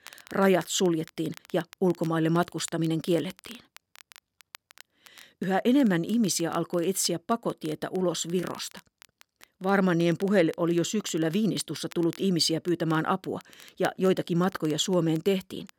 Rajat suljettiin ja ulkomaille matkustaminen kiellettiin. Yhä enemmän ihmisiä alkoi etsiä pakotietä ulos virosta. Varmanien puhelle oli jo syksyllä viinistussa tullut ihmisiä pyytämään apua ja joitakin matkoja Suomeen tehtiin,